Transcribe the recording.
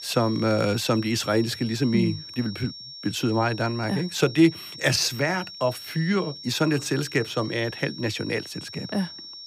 som, øh, som, de israeliske, ligesom i, de vil, betyder meget i Danmark. Ja. Ikke? Så det er svært at fyre i sådan et selskab, som er et halvt nationalt selskab. Ja.